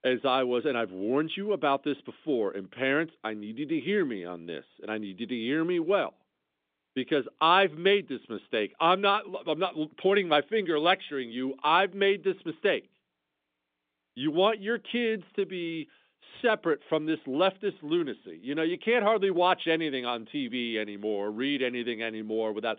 as I was and I've warned you about this before and parents I need you to hear me on this and I need you to hear me well because I've made this mistake I'm not I'm not pointing my finger lecturing you I've made this mistake you want your kids to be separate from this leftist lunacy you know you can't hardly watch anything on TV anymore read anything anymore without